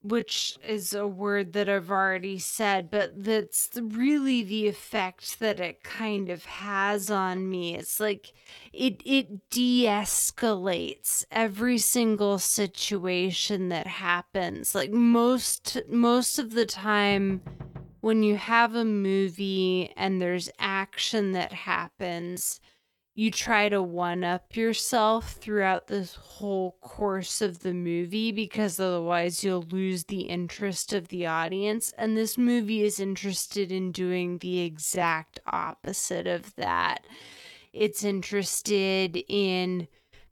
which is a word that i've already said but that's the, really the effect that it kind of has on me it's like it it de-escalates every single situation that happens like most most of the time when you have a movie and there's action that happens, you try to one up yourself throughout this whole course of the movie because otherwise you'll lose the interest of the audience. And this movie is interested in doing the exact opposite of that. It's interested in